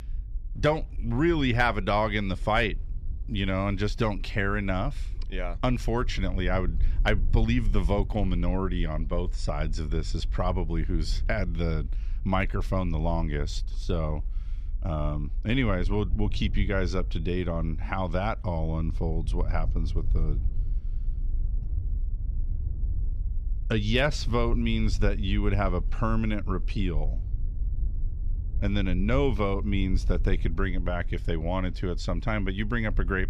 don't really have a dog in the fight, you know, and just don't care enough. Yeah. Unfortunately, I would, I believe the vocal minority on both sides of this is probably who's had the microphone the longest. So, um, anyways, we'll, we'll keep you guys up to date on how that all unfolds, what happens with the. A yes vote means that you would have a permanent repeal. And then a no vote means that they could bring it back if they wanted to at some time. But you bring up a great